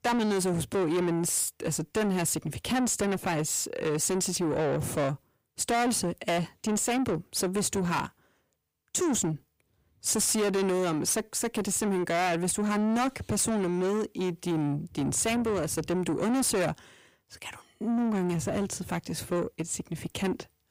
der er man nødt til at huske på, at den her signifikans den er faktisk uh, sensitiv over for størrelse af din sample. Så hvis du har 1000, så siger det noget om, så, så, kan det simpelthen gøre, at hvis du har nok personer med i din, din sample, altså dem du undersøger, så kan du nogle gange altså altid faktisk få et signifikant